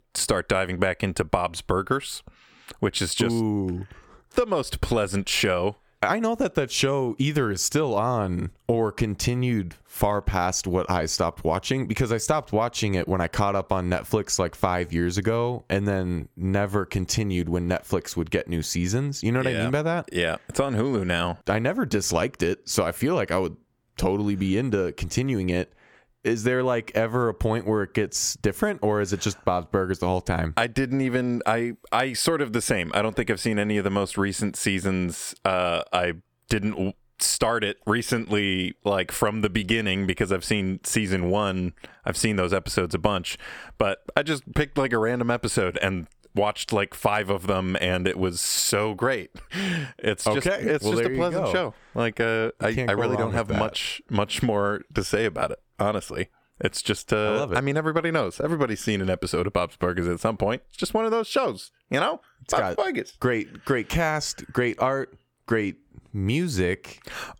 start diving back into Bob's Burgers, which is just Ooh. the most pleasant show. I know that that show either is still on or continued far past what I stopped watching because I stopped watching it when I caught up on Netflix like 5 years ago and then never continued when Netflix would get new seasons. You know what yeah. I mean by that? Yeah, it's on Hulu now. I never disliked it, so I feel like I would totally be into continuing it. Is there like ever a point where it gets different or is it just Bob's Burgers the whole time? I didn't even I I sort of the same. I don't think I've seen any of the most recent seasons. Uh I didn't Start it recently, like from the beginning, because I've seen season one, I've seen those episodes a bunch. But I just picked like a random episode and watched like five of them, and it was so great. It's okay, just it's well, just a pleasant show. Like, uh, can't I, I really don't have that. much, much more to say about it, honestly. It's just, uh, I, I mean, everybody knows everybody's seen an episode of Bob's Burgers at some point. It's just one of those shows, you know, it's Pop's got bogus. great, great cast, great art, great music